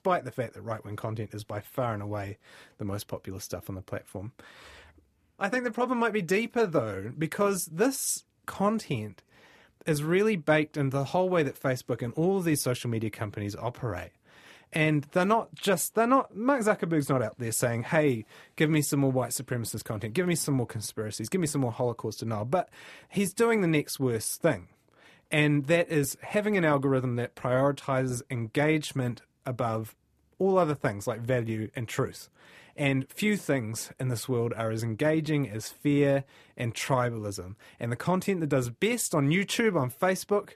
the fact that right wing content is by far and away the most popular stuff on the platform. I think the problem might be deeper though, because this content is really baked in the whole way that Facebook and all of these social media companies operate. And they're not just they're not Mark Zuckerberg's not out there saying, hey, give me some more white supremacist content, give me some more conspiracies, give me some more Holocaust denial. But he's doing the next worst thing. And that is having an algorithm that prioritizes engagement above all other things like value and truth. And few things in this world are as engaging as fear and tribalism. And the content that does best on YouTube, on Facebook